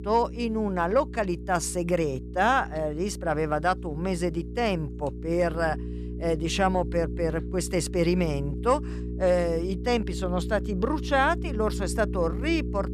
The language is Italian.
in una località segreta. L'ISPRA eh, aveva dato un mese di tempo per, eh, diciamo per, per questo esperimento. Eh, I tempi sono stati bruciati. L'orso è stato